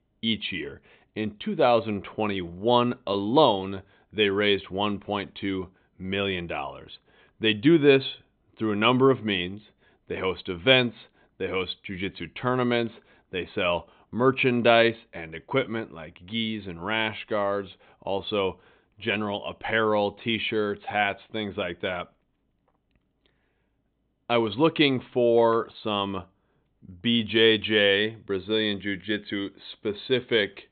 each year in 2021 alone they raised $1.2 million they do this through a number of means they host events they host jiu jitsu tournaments they sell merchandise and equipment like geese and rash guards also general apparel t-shirts hats things like that i was looking for some BJJ, Brazilian Jiu Jitsu specific